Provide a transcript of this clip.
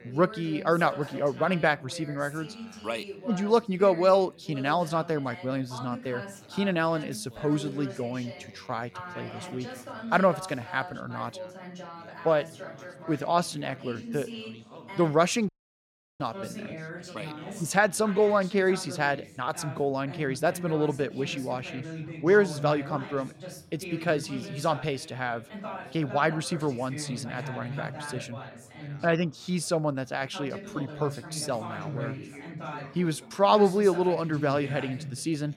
rookie, or not rookie, uh, running back receiving records. Right. And you look and you go, well, Keenan Allen's not there. Mike Williams is not there. Keenan Allen is supposedly going to try to play this week. I don't know if it's going to happen or not. But with Austin Eckler, the, the rushing not been there. Right. He's had some goal line carries. He's had not some goal line carries. That's been a little bit wishy washy. Where has his value come through him? It's because he's he's on pace to have like a wide receiver one season at the running back position. And I think he's someone that's actually a pretty perfect sell now, where he was probably a little undervalued heading into the season.